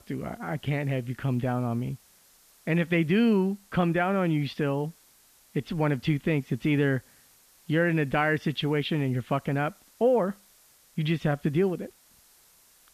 to. I, I can't have you come down on me. And if they do come down on you still, it's one of two things it's either you're in a dire situation and you're fucking up, or you just have to deal with it